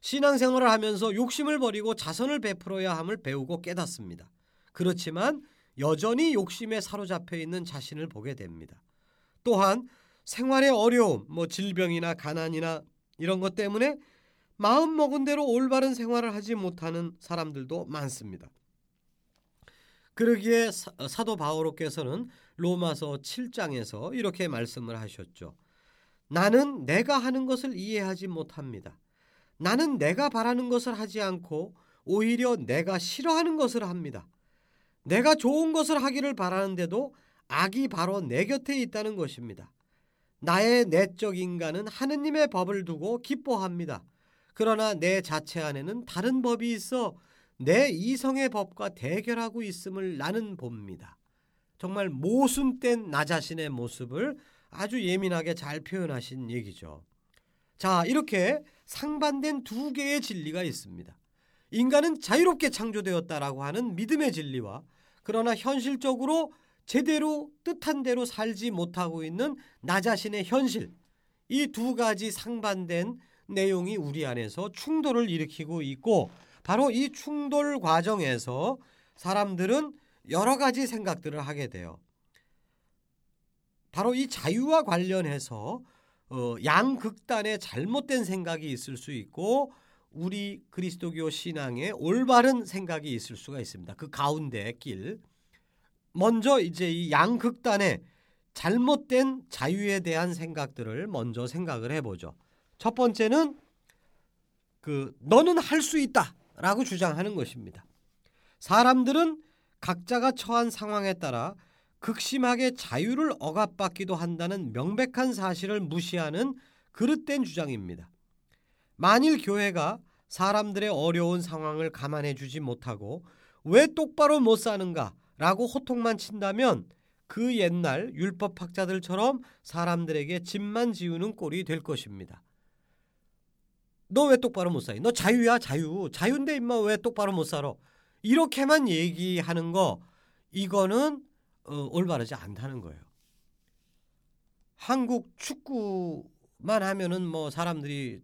신앙생활을 하면서 욕심을 버리고 자선을 베풀어야 함을 배우고 깨닫습니다. 그렇지만 여전히 욕심에 사로잡혀 있는 자신을 보게 됩니다. 또한 생활의 어려움, 뭐 질병이나 가난이나 이런 것 때문에 마음 먹은 대로 올바른 생활을 하지 못하는 사람들도 많습니다. 그러기에 사, 사도 바오로께서는 로마서 7장에서 이렇게 말씀을 하셨죠. 나는 내가 하는 것을 이해하지 못합니다. 나는 내가 바라는 것을 하지 않고 오히려 내가 싫어하는 것을 합니다. 내가 좋은 것을 하기를 바라는데도 악이 바로 내 곁에 있다는 것입니다. 나의 내적 인간은 하느님의 법을 두고 기뻐합니다. 그러나 내 자체 안에는 다른 법이 있어 내 이성의 법과 대결하고 있음을 나는 봅니다. 정말 모순된 나 자신의 모습을 아주 예민하게 잘 표현하신 얘기죠. 자, 이렇게 상반된 두 개의 진리가 있습니다. 인간은 자유롭게 창조되었다라고 하는 믿음의 진리와 그러나 현실적으로 제대로 뜻한 대로 살지 못하고 있는 나 자신의 현실 이두 가지 상반된 내용이 우리 안에서 충돌을 일으키고 있고 바로 이 충돌 과정에서 사람들은 여러 가지 생각들을 하게 돼요 바로 이 자유와 관련해서 어, 양극단의 잘못된 생각이 있을 수 있고 우리 그리스도교 신앙에 올바른 생각이 있을 수가 있습니다. 그 가운데의 길. 먼저, 이제 이양극단의 잘못된 자유에 대한 생각들을 먼저 생각을 해보죠. 첫 번째는, 그, 너는 할수 있다! 라고 주장하는 것입니다. 사람들은 각자가 처한 상황에 따라 극심하게 자유를 억압받기도 한다는 명백한 사실을 무시하는 그릇된 주장입니다. 만일 교회가 사람들의 어려운 상황을 감안해주지 못하고 왜 똑바로 못 사는가라고 호통만 친다면 그 옛날 율법 학자들처럼 사람들에게 집만 지우는 꼴이 될 것입니다. 너왜 똑바로 못 사니? 너 자유야 자유, 자유인데 인마 왜 똑바로 못 살아? 이렇게만 얘기하는 거 이거는 어, 올바르지 않다는 거예요. 한국 축구. 만 하면은 뭐 사람들이